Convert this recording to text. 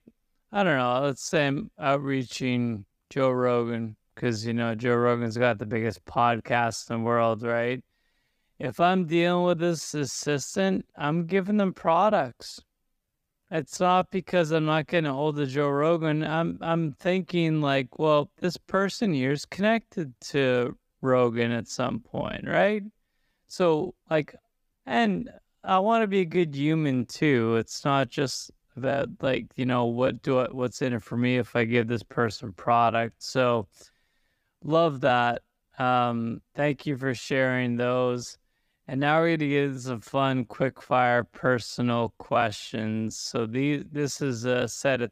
I don't know, let's say I'm outreaching Joe Rogan because you know Joe Rogan's got the biggest podcast in the world, right? If I'm dealing with this assistant, I'm giving them products. It's not because I'm not going to hold the Joe Rogan. i'm I'm thinking like, well, this person here is connected to Rogan at some point, right? So, like, and I want to be a good human, too. It's not just that like, you know, what do I, what's in it for me if I give this person product. So love that. Um, thank you for sharing those. And now we're going to get into some fun quick fire personal questions. So, these, this is a set of